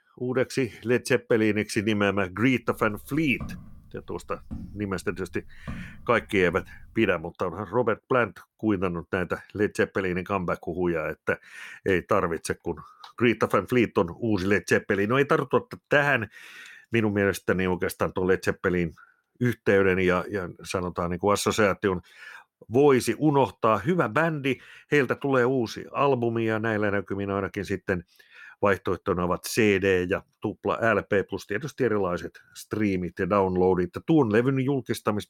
uudeksi Led Zeppeliniksi nimeämä Greta van Fleet, ja tuosta nimestä tietysti kaikki eivät pidä, mutta onhan Robert Plant kuintannut näitä Led Zeppelinin comeback että ei tarvitse, kun Greta Van Fleet on uusi Led Zeppelin. No ei tarvitse tähän minun mielestäni oikeastaan tuon Led yhteyden ja, ja sanotaan niin kuin voisi unohtaa. Hyvä bändi, heiltä tulee uusi albumi ja näillä näkymin ainakin sitten vaihtoehtona ovat CD ja tupla LP plus tietysti erilaiset striimit ja downloadit. tuon levyn